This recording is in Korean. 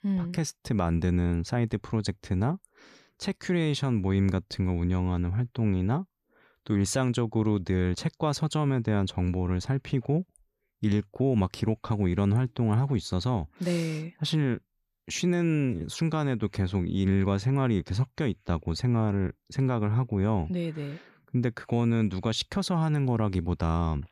팟캐스트 만드는 사이드 프로젝트나 책 큐레이션 모임 같은 거 운영하는 활동이나 또 일상적으로 늘 책과 서점에 대한 정보를 살피고 읽고 막 기록하고 이런 활동을 하고 있어서 네. 사실. 쉬는 순간에도 계속 일과 생활이 이렇게 섞여 있다고 생각을 하고요 네네. 근데 그거는 누가 시켜서 하는 거라기보다